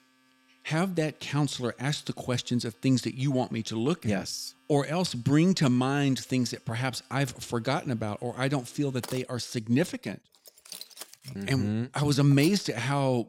have that counselor ask the questions of things that you want me to look yes. at. Yes. Or else bring to mind things that perhaps I've forgotten about or I don't feel that they are significant. Mm-hmm. And I was amazed at how